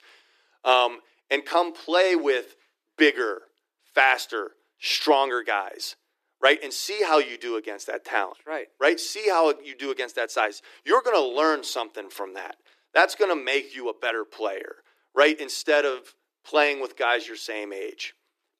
um, and come play with bigger, faster, stronger guys, right? And see how you do against that talent, right? Right? right. See how you do against that size. You're going to learn something from that. That's going to make you a better player, right? Instead of playing with guys your same age.